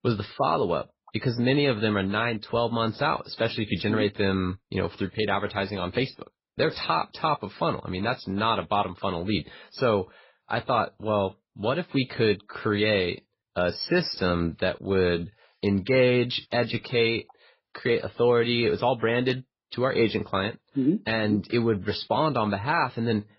was the follow up because many of them are 9 12 months out especially if you generate them you know through paid advertising on Facebook they're top top of funnel i mean that's not a bottom funnel lead so i thought well what if we could create a system that would engage educate create authority it was all branded to our agent client mm-hmm. and it would respond on behalf and then